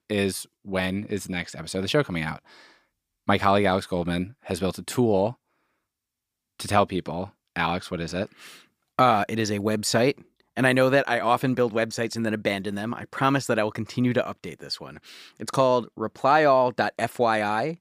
is when is the next episode of the show coming out? My colleague Alex Goldman has built a tool to tell people, Alex, what is it? Uh, it is a website. And I know that I often build websites and then abandon them. I promise that I will continue to update this one. It's called replyall.fyi.